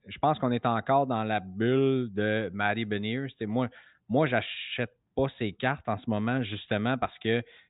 je pense qu'on est encore dans la bulle de Maddie Beneers. Moi, moi je n'achète pas ces cartes en ce moment, justement, parce que